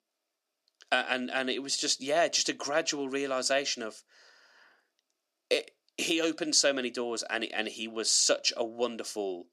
and and it was just yeah, just a gradual realization of it, He opened so many doors, and it, and he was such a wonderful.